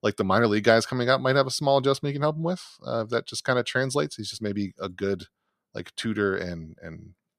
like the minor league guys coming up might have a small adjustment you can help them with uh, if that just kind of translates he's just maybe a good like tutor and and